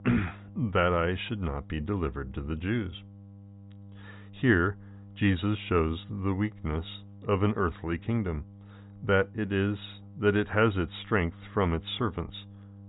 that I should not be delivered to the Jews. Here, Jesus shows the weakness of an earthly kingdom, that it is that it has its strength from its servants,